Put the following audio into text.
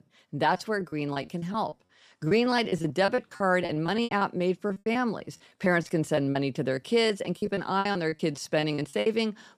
And that's where Greenlight can help. Greenlight is a debit card and money app made for families. Parents can send money to their kids and keep an eye on their kids' spending and saving,